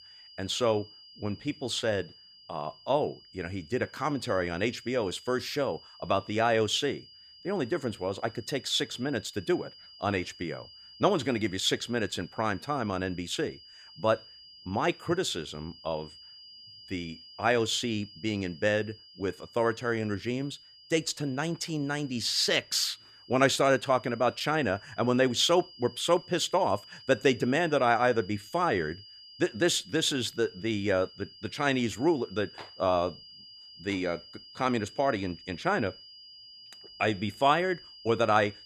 And so when people said, uh, oh, you know, he did a commentary on HBO, his first show about the IOC. The only difference was I could take six minutes to do it on HBO. No one's going to give you six minutes in prime time on NBC. But my criticism of the IOC being in bed with authoritarian regimes dates to 1996 when I started talking about China and when they were so were so pissed off that they demanded I either be fired. This, this is the, the, uh, the, the chinese ruler the, uh, the uh, communist party in, in china i'd be fired or that i